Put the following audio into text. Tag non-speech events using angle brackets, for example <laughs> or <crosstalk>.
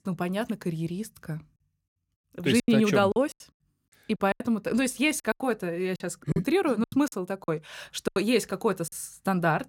ну, понятно, карьеристка. В то жизни не чем? удалось. И поэтому... Ну, то есть есть есть какой-то, я сейчас <laughs> утрирую, но смысл <laughs> такой, что есть какой-то